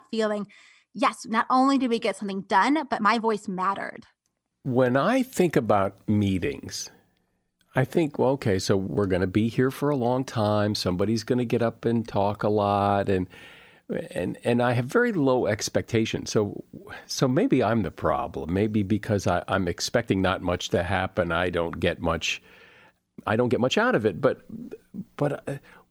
feeling yes not only did we get something done but my voice mattered when i think about meetings i think well okay so we're going to be here for a long time somebody's going to get up and talk a lot and and and I have very low expectations, so so maybe I'm the problem. Maybe because I, I'm expecting not much to happen, I don't get much. I don't get much out of it. But but